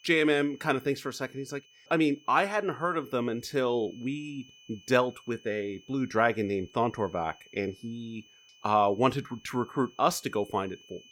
jmm kind of thinks for a second he's like i mean i hadn't heard of them until we dealt with a blue dragon named thontorvac and he uh, wanted to recruit us to go find it for,